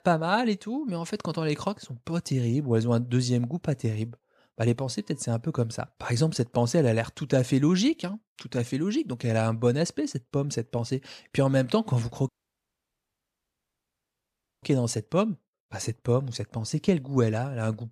pas mal et tout, mais en fait quand on les croque, elles sont pas terribles ou elles ont un deuxième goût pas terrible. Bah, les pensées peut-être c'est un peu comme ça. Par exemple cette pensée, elle a l'air tout à fait logique, hein, tout à fait logique. Donc elle a un bon aspect cette pomme, cette pensée. Puis en même temps quand vous croquez dans cette pomme bah, cette pomme ou cette pensée, quel goût elle a? Elle a un goût